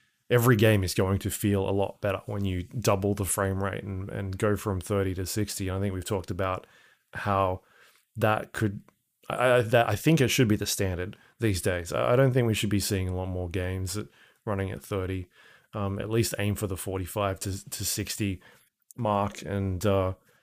Every game is going to feel a lot better when you double the frame rate and, and go from thirty to sixty. And I think we've talked about how that could. I that I think it should be the standard these days. I don't think we should be seeing a lot more games running at thirty. Um, at least aim for the forty-five to, to sixty mark, and